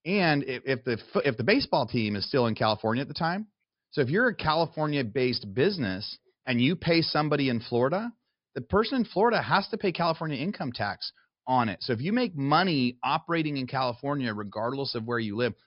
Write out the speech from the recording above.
and if, if the if the baseball team is still in california at the time so, if you're a California based business and you pay somebody in Florida, the person in Florida has to pay California income tax on it. So, if you make money operating in California, regardless of where you live,